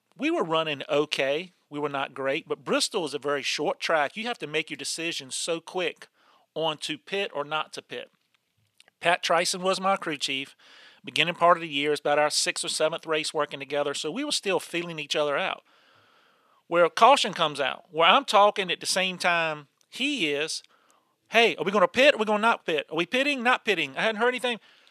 we were running okay. We were not great, but Bristol is a very short track. You have to make your decisions so quick on to pit or not to pit. Pat Trison was my crew chief beginning part of the year. It's about our sixth or seventh race working together. So we were still feeling each other out. Where caution comes out, where I'm talking at the same time he is hey, are we going to pit? Or are we going to not pit? Are we pitting? Not pitting. I hadn't heard anything.